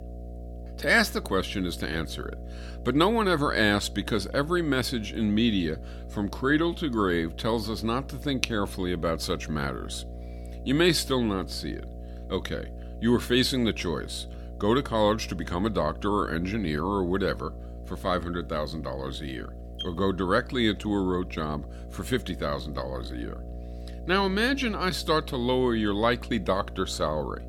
to ask the question is to answer it but no one ever asks because every message in media from cradle to grave tells us not to think carefully about such matters. you may still not see it okay you are facing the choice go to college to become a doctor or engineer or whatever for five hundred thousand dollars a year or go directly into a road job for fifty thousand dollars a year now imagine i start to lower your likely doctor salary